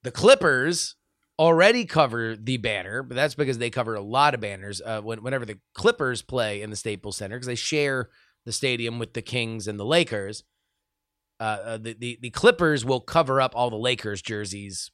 The Clippers already cover the banner, but that's because they cover a lot of banners uh, whenever the Clippers play in the Staples Center because they share the stadium with the Kings and the Lakers uh the, the, the clippers will cover up all the lakers jerseys